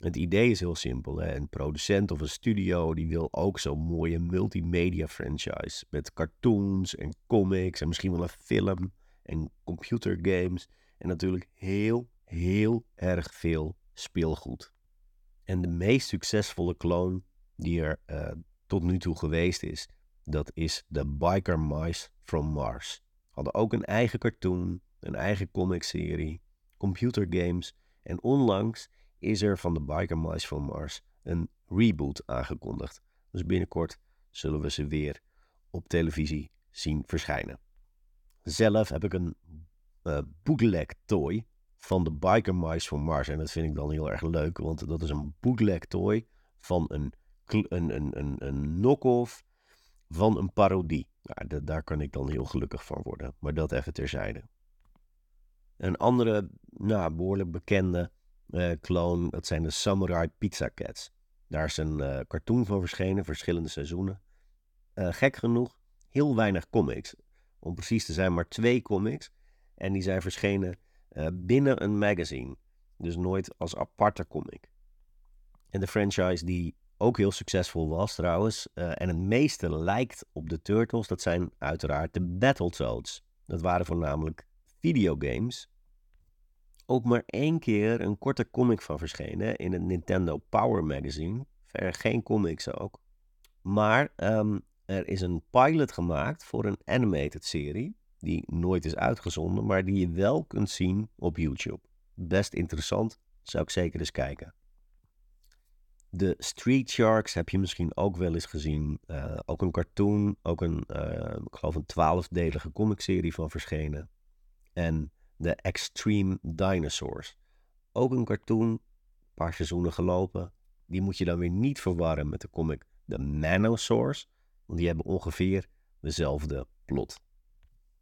het idee is heel simpel hè? een producent of een studio die wil ook zo'n mooie multimedia franchise met cartoons en comics en misschien wel een film en computer games en natuurlijk heel, heel erg veel speelgoed en de meest succesvolle kloon die er uh, tot nu toe geweest is dat is de Biker Mice from Mars hadden ook een eigen cartoon een eigen comicserie, serie computer games en onlangs is er van de Biker Mice from Mars een reboot aangekondigd. Dus binnenkort zullen we ze weer op televisie zien verschijnen. Zelf heb ik een uh, bootleg toy van de Biker Mice for Mars. En dat vind ik dan heel erg leuk. Want dat is een bootleg toy van een, kl- een, een, een, een knock-off van een parodie. Ja, d- daar kan ik dan heel gelukkig van worden. Maar dat even terzijde. Een andere nou, behoorlijk bekende... Kloon, uh, dat zijn de Samurai Pizza Cats. Daar is een uh, cartoon van verschenen, verschillende seizoenen. Uh, gek genoeg, heel weinig comics. Om precies te zijn, maar twee comics en die zijn verschenen uh, binnen een magazine, dus nooit als aparte comic. En de franchise die ook heel succesvol was trouwens, uh, en het meeste lijkt op de turtles, dat zijn uiteraard de Battletoads. Dat waren voornamelijk videogames. Ook maar één keer een korte comic van verschenen in het Nintendo Power magazine. Verre geen comics ook. Maar um, er is een pilot gemaakt voor een animated serie die nooit is uitgezonden, maar die je wel kunt zien op YouTube. Best interessant. Zou ik zeker eens kijken. De Street Sharks heb je misschien ook wel eens gezien. Uh, ook een cartoon. Ook een uh, ik geloof, een twaalfdelige serie van verschenen. En. De Extreme Dinosaurs. Ook een cartoon, een paar seizoenen gelopen. Die moet je dan weer niet verwarren met de comic, de Manosaurs. Want die hebben ongeveer dezelfde plot.